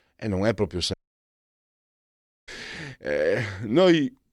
e non è proprio sempre, eh, noi,